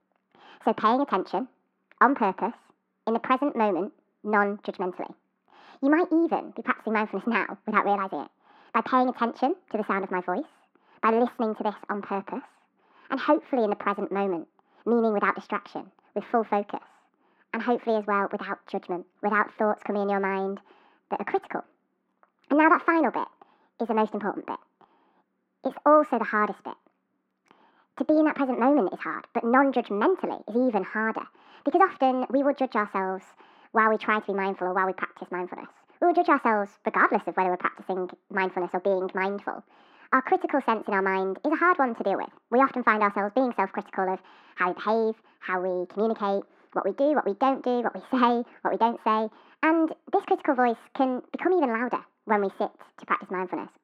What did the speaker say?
So, paying attention on purpose in the present moment, non judgmentally. You might even be practicing mindfulness now without realizing it by paying attention to the sound of my voice, by listening to this on purpose, and hopefully in the present moment, meaning without distraction, with full focus, and hopefully as well without judgment. Without thoughts coming in your mind that are critical. And now that final bit is the most important bit. It's also the hardest bit. To be in that present moment is hard, but non judgmentally is even harder because often we will judge ourselves. While we try to be mindful or while we practice mindfulness, we will judge ourselves regardless of whether we're practicing mindfulness or being mindful. Our critical sense in our mind is a hard one to deal with. We often find ourselves being self critical of how we behave, how we communicate, what we do, what we don't do, what we say, what we don't say. And this critical voice can become even louder. When we sit to practice mindfulness,